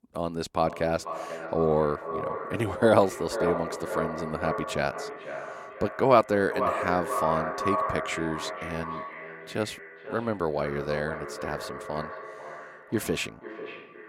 on this podcast. Or, you know, anywhere else, they'll stay amongst the friends and the happy chats. But go out there and have fun, take pictures, and just remember why you're there, and it's to have some fun. You're fishing.